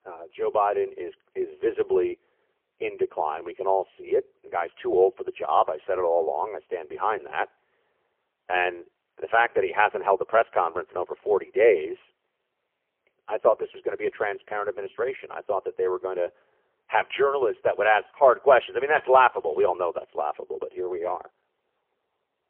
Uh, Joe Biden is is visibly in decline. We can all see it. The guy's too old for the job. I said it all along. I stand behind that. And the fact that he hasn't held the press conference in over 40 days. I thought this was going to be a transparent administration. I thought that they were going to have journalists that would ask hard questions. I mean, that's laughable. We all know that's laughable. But here we are.